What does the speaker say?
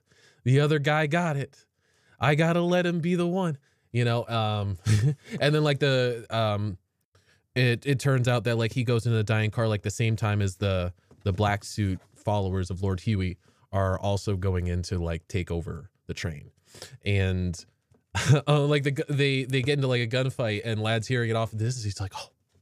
the other guy got it. I gotta let him be the one. You know? Um and then like the um it, it turns out that like he goes into the dying car like the same time as the the black suit followers of Lord Huey. Are also going in to, like take over the train, and uh, like the, they they get into like a gunfight, and lad's hearing it off. This is he's like, oh,